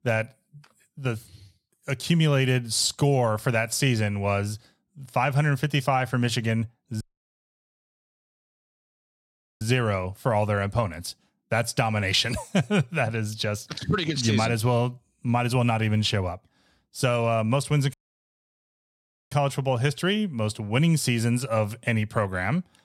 that the accumulated score for that season was 555 for Michigan, zero for all their opponents. That's domination. that is just. Pretty good. Season. You might as well, might as well not even show up. So uh, most wins in college football history, most winning seasons of any program,